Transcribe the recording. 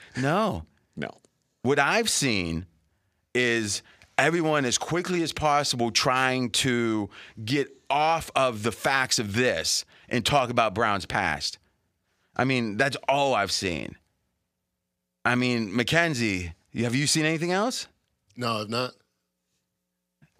No, no. What I've seen is everyone as quickly as possible trying to get off of the facts of this and talk about Brown's past. I mean, that's all I've seen. I mean, Mackenzie, have you seen anything else? No, I've not.